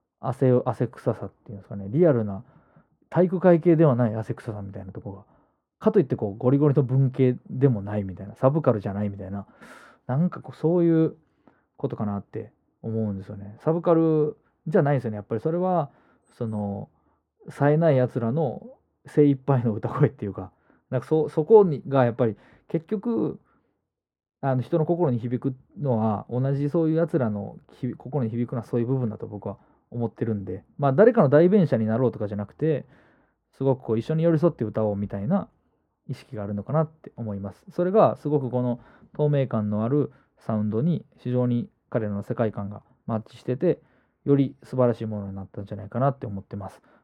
汗,汗臭さっていうんですかねリアルな体育会系ではない汗臭さみたいなとこがかといってこうゴリゴリの文系でもないみたいなサブカルじゃないみたいななんかこうそういうことかなって思うんですよね。サブカルじゃないですよねやっぱりそれはそのさえないやつらの精一杯の歌声っていうか。かそ,そこがやっぱり結局あの人の心に響くのは同じそういうやつらの心に響くのはそういう部分だと僕は思ってるんでまあ誰かの代弁者になろうとかじゃなくてすごくこう一緒に寄り添って歌おうみたいな意識があるのかなって思いますそれがすごくこの透明感のあるサウンドに非常に彼らの世界観がマッチしててより素晴らしいものになったんじゃないかなって思ってます